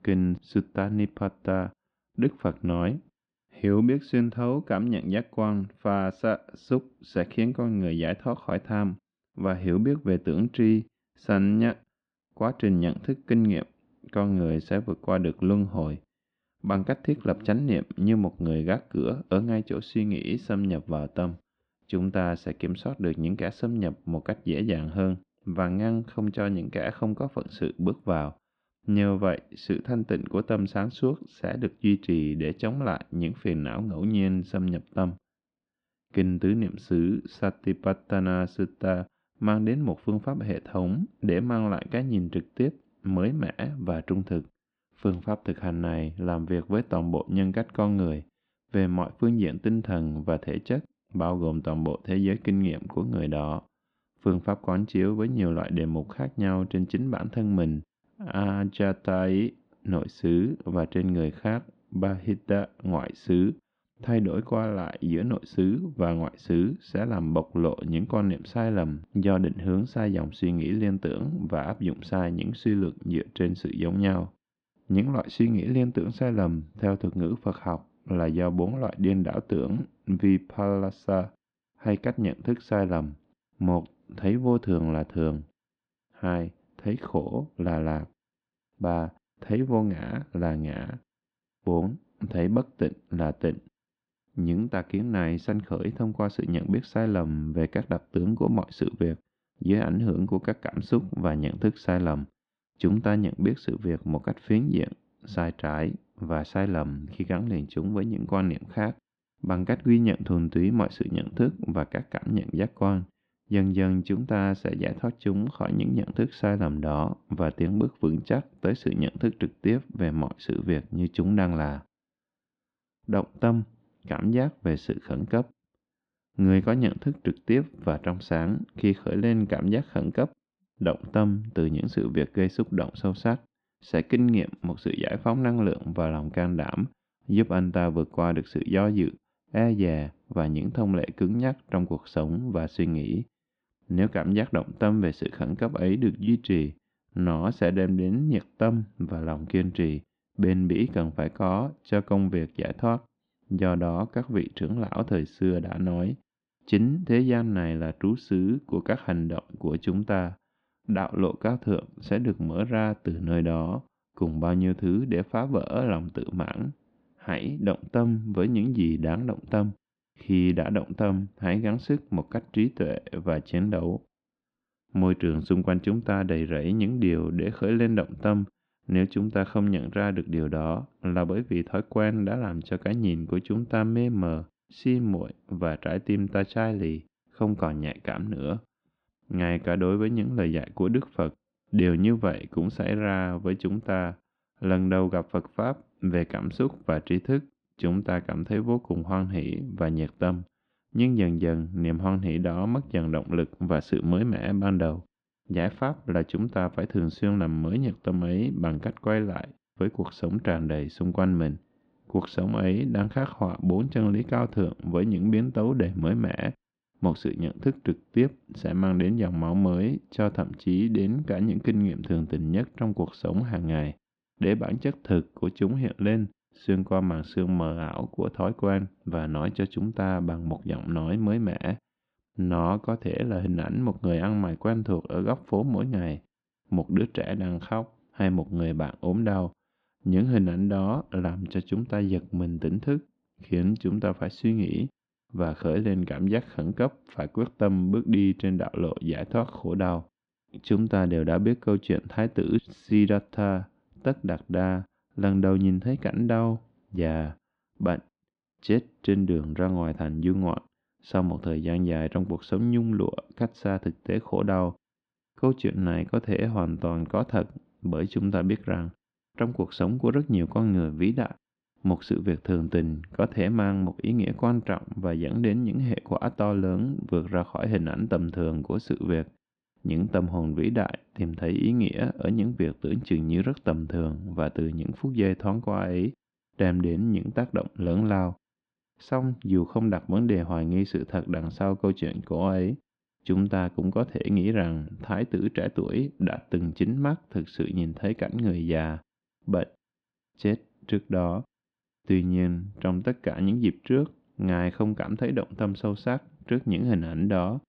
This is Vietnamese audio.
kinh Sutta Nipata, Đức Phật nói, Hiểu biết xuyên thấu cảm nhận giác quan, pha, sắc xúc sẽ khiến con người giải thoát khỏi tham, và hiểu biết về tưởng tri, sanh nhận, quá trình nhận thức kinh nghiệm con người sẽ vượt qua được luân hồi bằng cách thiết lập chánh niệm như một người gác cửa ở ngay chỗ suy nghĩ xâm nhập vào tâm chúng ta sẽ kiểm soát được những kẻ xâm nhập một cách dễ dàng hơn và ngăn không cho những kẻ không có phận sự bước vào nhờ vậy sự thanh tịnh của tâm sáng suốt sẽ được duy trì để chống lại những phiền não ngẫu nhiên xâm nhập tâm kinh tứ niệm xứ satipatthana sutta mang đến một phương pháp hệ thống để mang lại cái nhìn trực tiếp mới mẻ và trung thực phương pháp thực hành này làm việc với toàn bộ nhân cách con người về mọi phương diện tinh thần và thể chất bao gồm toàn bộ thế giới kinh nghiệm của người đó phương pháp quán chiếu với nhiều loại đề mục khác nhau trên chính bản thân mình ajatai nội xứ và trên người khác bahita ngoại xứ thay đổi qua lại giữa nội xứ và ngoại xứ sẽ làm bộc lộ những quan niệm sai lầm do định hướng sai dòng suy nghĩ liên tưởng và áp dụng sai những suy luận dựa trên sự giống nhau. Những loại suy nghĩ liên tưởng sai lầm theo thuật ngữ Phật học là do bốn loại điên đảo tưởng Vipalasa hay cách nhận thức sai lầm. Một, thấy vô thường là thường. Hai, thấy khổ là lạc. Ba, thấy vô ngã là ngã. Bốn, thấy bất tịnh là tịnh. Những tà kiến này sanh khởi thông qua sự nhận biết sai lầm về các đặc tướng của mọi sự việc, dưới ảnh hưởng của các cảm xúc và nhận thức sai lầm. Chúng ta nhận biết sự việc một cách phiến diện, sai trái và sai lầm khi gắn liền chúng với những quan niệm khác, bằng cách ghi nhận thuần túy mọi sự nhận thức và các cảm nhận giác quan. Dần dần chúng ta sẽ giải thoát chúng khỏi những nhận thức sai lầm đó và tiến bước vững chắc tới sự nhận thức trực tiếp về mọi sự việc như chúng đang là. Động tâm cảm giác về sự khẩn cấp người có nhận thức trực tiếp và trong sáng khi khởi lên cảm giác khẩn cấp động tâm từ những sự việc gây xúc động sâu sắc sẽ kinh nghiệm một sự giải phóng năng lượng và lòng can đảm giúp anh ta vượt qua được sự do dự e dè và những thông lệ cứng nhắc trong cuộc sống và suy nghĩ nếu cảm giác động tâm về sự khẩn cấp ấy được duy trì nó sẽ đem đến nhiệt tâm và lòng kiên trì bền bỉ cần phải có cho công việc giải thoát Do đó, các vị trưởng lão thời xưa đã nói, chính thế gian này là trú xứ của các hành động của chúng ta. Đạo lộ các thượng sẽ được mở ra từ nơi đó, cùng bao nhiêu thứ để phá vỡ lòng tự mãn. Hãy động tâm với những gì đáng động tâm. Khi đã động tâm, hãy gắng sức một cách trí tuệ và chiến đấu. Môi trường xung quanh chúng ta đầy rẫy những điều để khởi lên động tâm nếu chúng ta không nhận ra được điều đó là bởi vì thói quen đã làm cho cái nhìn của chúng ta mê mờ, si muội và trái tim ta chai lì, không còn nhạy cảm nữa. Ngay cả đối với những lời dạy của Đức Phật, điều như vậy cũng xảy ra với chúng ta. Lần đầu gặp Phật pháp về cảm xúc và trí thức, chúng ta cảm thấy vô cùng hoan hỷ và nhiệt tâm, nhưng dần dần niềm hoan hỷ đó mất dần động lực và sự mới mẻ ban đầu. Giải pháp là chúng ta phải thường xuyên làm mới nhật tâm ấy bằng cách quay lại với cuộc sống tràn đầy xung quanh mình. Cuộc sống ấy đang khắc họa bốn chân lý cao thượng với những biến tấu đầy mới mẻ. Một sự nhận thức trực tiếp sẽ mang đến dòng máu mới cho thậm chí đến cả những kinh nghiệm thường tình nhất trong cuộc sống hàng ngày. Để bản chất thực của chúng hiện lên xuyên qua màn xương mờ ảo của thói quen và nói cho chúng ta bằng một giọng nói mới mẻ. Nó có thể là hình ảnh một người ăn mày quen thuộc ở góc phố mỗi ngày, một đứa trẻ đang khóc hay một người bạn ốm đau. Những hình ảnh đó làm cho chúng ta giật mình tỉnh thức, khiến chúng ta phải suy nghĩ và khởi lên cảm giác khẩn cấp phải quyết tâm bước đi trên đạo lộ giải thoát khổ đau. Chúng ta đều đã biết câu chuyện Thái tử Siddhartha, Tất Đạt Đa, lần đầu nhìn thấy cảnh đau, già, bệnh, chết trên đường ra ngoài thành du ngoạn sau một thời gian dài trong cuộc sống nhung lụa cách xa thực tế khổ đau câu chuyện này có thể hoàn toàn có thật bởi chúng ta biết rằng trong cuộc sống của rất nhiều con người vĩ đại một sự việc thường tình có thể mang một ý nghĩa quan trọng và dẫn đến những hệ quả to lớn vượt ra khỏi hình ảnh tầm thường của sự việc những tâm hồn vĩ đại tìm thấy ý nghĩa ở những việc tưởng chừng như rất tầm thường và từ những phút giây thoáng qua ấy đem đến những tác động lớn lao xong dù không đặt vấn đề hoài nghi sự thật đằng sau câu chuyện của ấy chúng ta cũng có thể nghĩ rằng thái tử trẻ tuổi đã từng chính mắt thực sự nhìn thấy cảnh người già bệnh chết trước đó tuy nhiên trong tất cả những dịp trước ngài không cảm thấy động tâm sâu sắc trước những hình ảnh đó